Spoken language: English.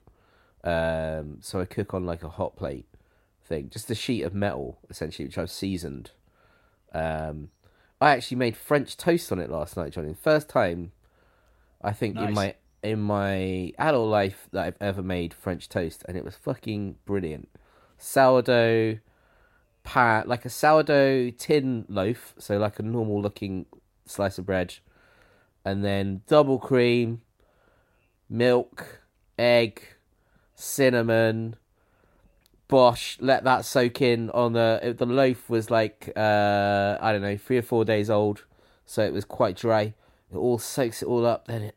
Um, so I cook on like a hot plate thing just a sheet of metal essentially which i've seasoned Um i actually made french toast on it last night johnny first time i think nice. in my in my adult life that i've ever made french toast and it was fucking brilliant sourdough pat like a sourdough tin loaf so like a normal looking slice of bread and then double cream milk egg cinnamon bosh let that soak in on the the loaf was like uh i don't know three or four days old so it was quite dry it all soaks it all up then you